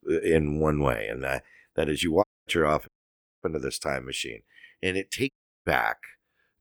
in one way. And that is as you walk out your office, into this time machine, and it takes back